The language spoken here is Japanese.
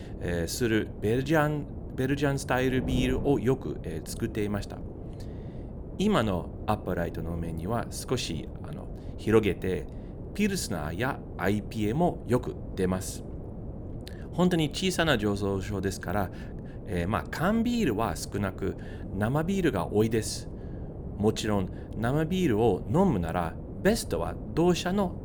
するベルジャン,ンスタイルビールをよく作っていました。今のアップライトのメニューは少しあの広げてピルスナーや IPA もよく出ます。本当に小さな醸造所ですから、えーまあ、缶ビールは少なく生ビールが多いです。もちろん生ビールを飲むならベストは同社の